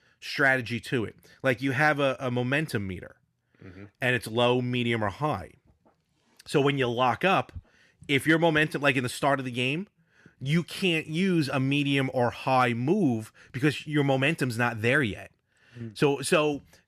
strategy to it. Like you have a, a momentum meter, mm-hmm. and it's low, medium, or high. So when you lock up, if your momentum, like in the start of the game. You can't use a medium or high move because your momentum's not there yet. Mm-hmm. So, so